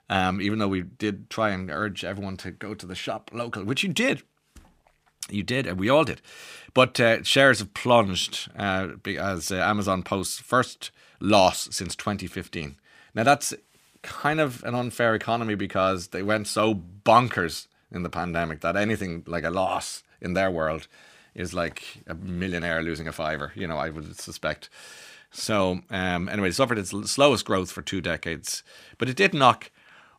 Um, even though we did try and urge everyone to go to the shop local, which you did, you did, and we all did. But uh, shares have plunged uh, as uh, Amazon posts first loss since 2015. Now that's kind of an unfair economy because they went so bonkers in the pandemic that anything like a loss in their world is like a millionaire losing a fiver. You know, I would suspect. So, um, anyway, it suffered its slowest growth for two decades, but it did knock